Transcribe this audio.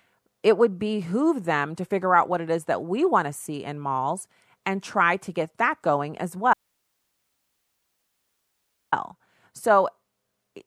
it would behoove them to figure out what it is that we want to see in malls and try to get that going as well. So,